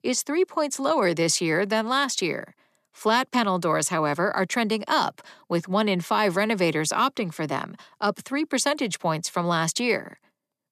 is three points lower this year than last year. Flat panel doors, however, are trending up, with one in five renovators opting for them, up three percentage points from last year.